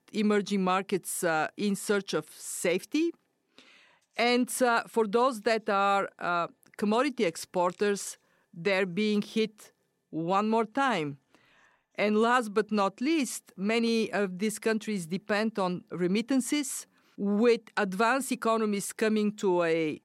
emerging markets uh, in search of safety. And uh, for those that are uh, commodity exporters, they're being hit one more time. And last but not least, many of these countries depend on remittances. With advanced economies coming to a